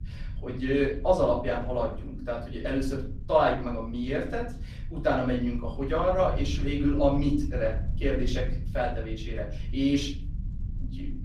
hogy az alapján haladjunk. Tehát, hogy először találjuk meg a miértet, utána menjünk a hogyanra, és végül a mitre, kérdések feltevésére. És